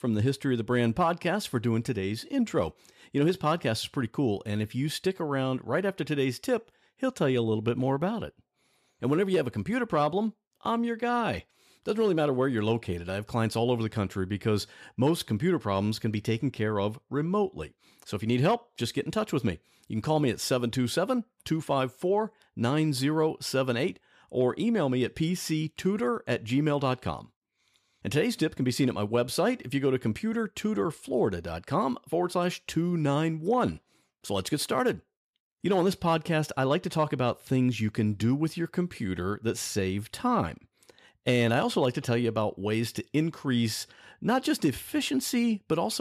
the History of the Brand Podcast for doing today's intro. You know, his podcast is pretty cool, and if you stick around right after today's tip, he'll tell you a little bit more about it. And whenever you have a computer problem, I'm your guy doesn't really matter where you're located i have clients all over the country because most computer problems can be taken care of remotely so if you need help just get in touch with me you can call me at 727-254-9078 or email me at pctutor at gmail.com and today's tip can be seen at my website if you go to computertutorflorida.com forward slash 291 so let's get started you know on this podcast i like to talk about things you can do with your computer that save time and I also like to tell you about ways to increase not just efficiency, but